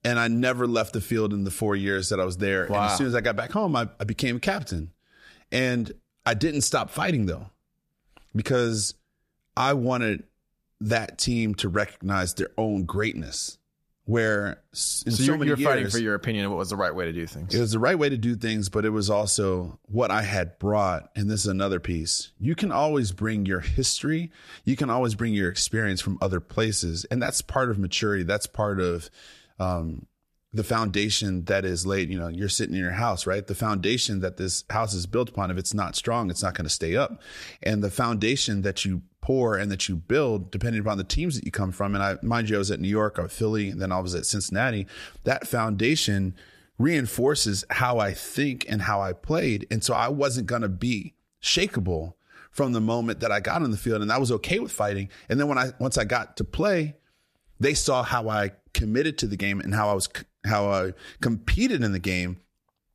and I never left the field in the four years that I was there. Wow. And as soon as I got back home, I, I became a captain. And I didn't stop fighting though, because I wanted that team to recognize their own greatness. Where, in so, so, so you're fighting years, for your opinion of what was the right way to do things. It was the right way to do things, but it was also what I had brought. And this is another piece. You can always bring your history. You can always bring your experience from other places. And that's part of maturity. That's part of, um, the foundation that is laid. You know, you're sitting in your house, right? The foundation that this house is built upon. If it's not strong, it's not going to stay up. And the foundation that you, and that you build depending upon the teams that you come from. And I, mind you, I was at New York or Philly, and then I was at Cincinnati. That foundation reinforces how I think and how I played. And so I wasn't going to be shakable from the moment that I got in the field. And I was okay with fighting. And then when I, once I got to play, they saw how I committed to the game and how I was, how I competed in the game.